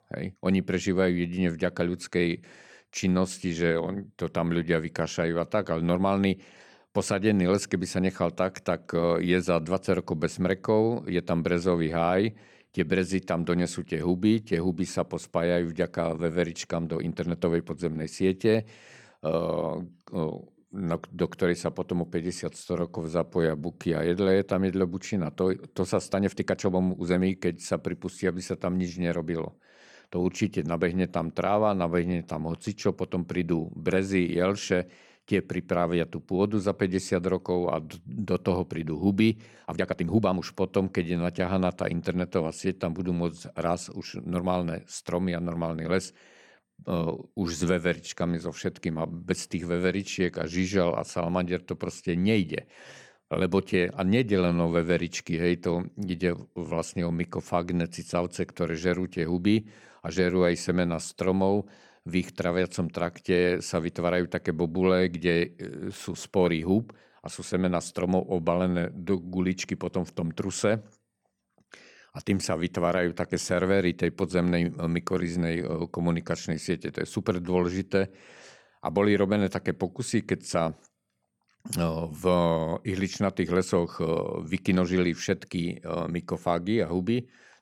Hej. Oni prežívajú jedine vďaka ľudskej činnosti, že on, to tam ľudia vykašajú a tak, ale normálny posadený les, keby sa nechal tak, tak je za 20 rokov bez smrekov, je tam brezový háj, tie brezy tam donesú tie huby, tie huby sa pospájajú vďaka veveričkám do internetovej podzemnej siete do ktorej sa potom o 50-100 rokov zapoja buky a jedle, je tam jedle bučina. To, to, sa stane v týkačovom území, keď sa pripustí, aby sa tam nič nerobilo. To určite nabehne tam tráva, nabehne tam hocičo, potom prídu brezy, jelše, tie pripravia tú pôdu za 50 rokov a do toho prídu huby. A vďaka tým hubám už potom, keď je naťahaná tá internetová sieť, tam budú môcť raz už normálne stromy a normálny les, už s veveričkami, so všetkým a bez tých veveričiek a žižal a salmáder to proste nejde. Lebo tie a nedelené veveričky, hej to ide vlastne o mikophagné cicavce, ktoré žerú tie huby a žerú aj semena stromov. V ich traviacom trakte sa vytvárajú také bobule, kde sú spory hub a sú semena stromov obalené do guličky potom v tom truse. A tým sa vytvárajú také servery tej podzemnej mikoriznej komunikačnej siete. To je super dôležité. A boli robené také pokusy, keď sa v ihličnatých lesoch vykinožili všetky mikofágy a huby,